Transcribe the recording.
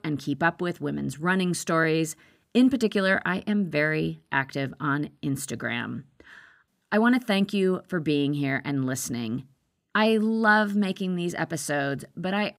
and keep up with women's running stories. In particular, I am very active on Instagram. I want to thank you for being here and listening. I love making these episodes, but I